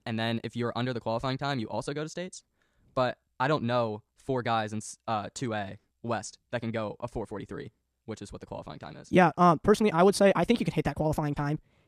and then if you're under the qualifying time, you also go to states. But I don't know four guys in two A west that can go a 443 which is what the qualifying time is yeah um personally I would say I think you could hit that qualifying time